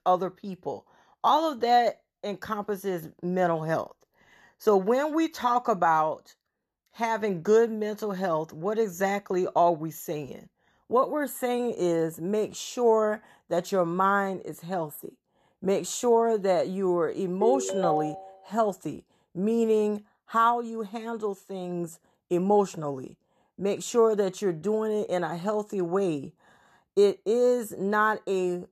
other people. all of that encompasses mental health. so when we talk about having good mental health, what exactly are we saying? what we're saying is make sure that your mind is healthy. make sure that you're emotionally healthy, meaning how you handle things, Emotionally, make sure that you're doing it in a healthy way. It is not a